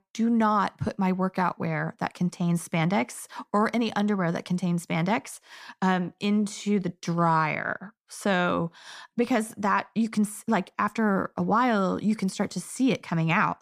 do not put my workout wear that contains spandex or any underwear that contains spandex um, into the dryer, so because that you can see, like after a while you can start to see it coming out,